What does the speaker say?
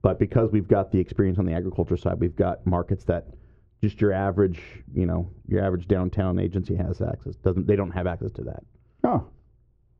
But because we've got the experience on the agriculture side, we've got markets that just your average you know your average downtown agency has access doesn't they don't have access to that huh.